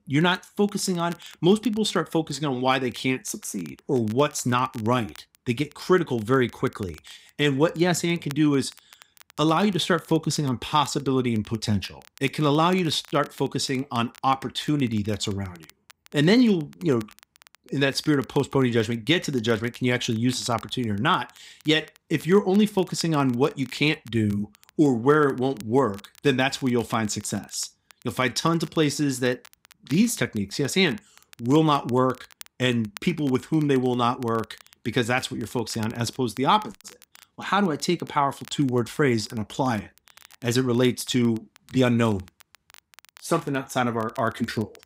you're not focusing on most people start focusing on why they can't succeed or what's not right. They get critical very quickly. And what yes and can do is allow you to start focusing on possibility and potential. It can allow you to start focusing on opportunity that's around you. And then you'll, you know, in that spirit of postponing judgment, get to the judgment. Can you actually use this opportunity or not? Yet, if you're only focusing on what you can't do or where it won't work, then that's where you'll find success. You'll find tons of places that these techniques, yes, and will not work, and people with whom they will not work, because that's what you're focusing on, as opposed to the opposite. Well, how do I take a powerful two word phrase and apply it as it relates to the unknown, something outside of our, our control?